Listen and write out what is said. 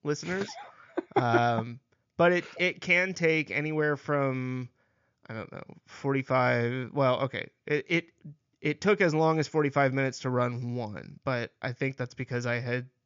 listeners um, but it, it can take anywhere from, I don't know, 45. Well, okay. It, it, it took as long as 45 minutes to run one. But I think that's because I had